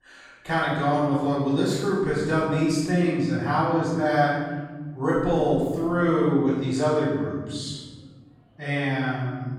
kind of going with, like, well, this group has done these things. And how is that ripple through with these other groups? And